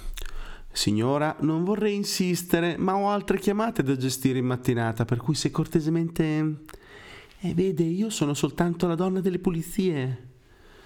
Signora, non vorrei insistere, ma ho altre chiamate da gestire in mattinata, per cui se cortesemente... E vede, io sono soltanto la donna delle pulizie.